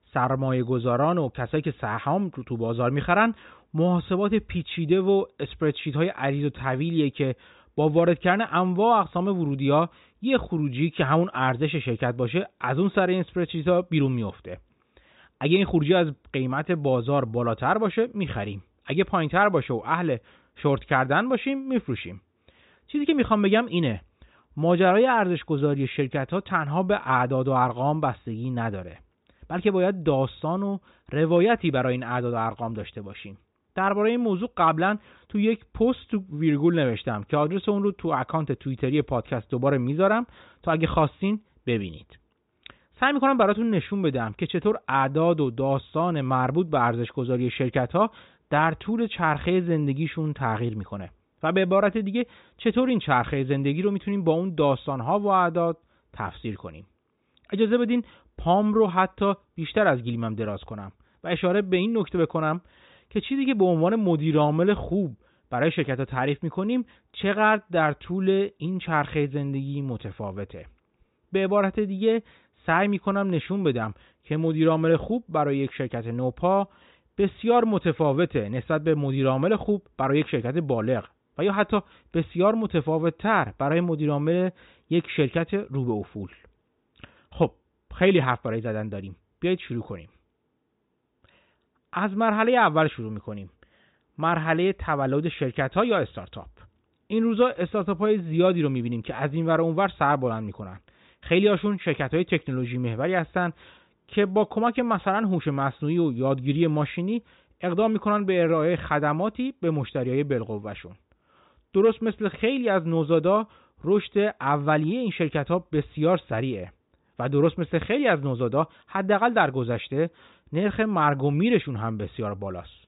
سرمایه و کسایی که سهام رو تو بازار میخرن محاسبات پیچیده و اسپردشیت های عریض و طویلیه که با وارد کردن انواع اقسام ورودی ها یه خروجی که همون ارزش شرکت باشه از اون سر این ها بیرون میفته اگه این خروجی از قیمت بازار بالاتر باشه میخریم اگه پایینتر باشه و اهل شورت کردن باشیم میفروشیم چیزی که میخوام بگم اینه ماجرای ارزش گذاری تنها به اعداد و ارقام بستگی نداره بلکه باید داستان و روایتی برای این اعداد و ارقام داشته باشیم درباره این موضوع قبلا تو یک پست تو ویرگول نوشتم که آدرس اون رو تو اکانت تویتری پادکست دوباره میذارم تا اگه خواستین ببینید سعی میکنم براتون نشون بدم که چطور اعداد و داستان مربوط به ارزشگذاری گذاری شرکت ها در طول چرخه زندگیشون تغییر میکنه و به عبارت دیگه چطور این چرخه زندگی رو میتونیم با اون داستان و اعداد تفسیر کنیم اجازه بدین پام رو حتی بیشتر از گلیمم دراز کنم و اشاره به این نکته بکنم که چیزی که به عنوان مدیر عامل خوب برای شرکت ها تعریف میکنیم چقدر در طول این چرخه زندگی متفاوته به عبارت دیگه سعی میکنم نشون بدم که مدیر عامل خوب برای یک شرکت نوپا بسیار متفاوته نسبت به مدیر عامل خوب برای یک شرکت بالغ و یا حتی بسیار متفاوتتر برای مدیر عامل یک شرکت روبه افول خب خیلی حرف برای زدن داریم بیایید شروع کنیم از مرحله اول شروع می کنیم. مرحله تولد شرکت ها یا استارتاپ این روزا استارتاپ های زیادی رو میبینیم که از این ور اونور سر بلند میکنن خیلی هاشون شرکت های تکنولوژی محوری هستن که با کمک مثلا هوش مصنوعی و یادگیری ماشینی اقدام میکنن به ارائه خدماتی به مشتری های شون درست مثل خیلی از نوزادا رشد اولیه این شرکت ها بسیار سریعه و درست مثل خیلی از نوزادا حداقل در گذشته نرخ مرگ و میرشون هم بسیار